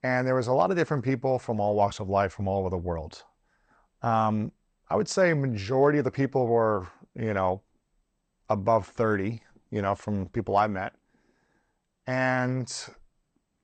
and there was a lot of different people from all walks of life from all over the world. Um, I would say majority of the people were, you know. Above 30, you know, from people I met. And